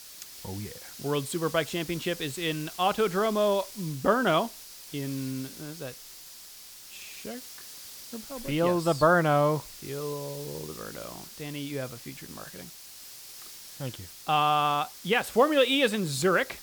Oh yeah. World Superbike Championship is in Autodromo Brno in what is that Czech Republic. Feel yes. the Brno. Feel the Brno. Danny, you have a future in marketing. Thank you. Uh yes, Formula E is in Zurich.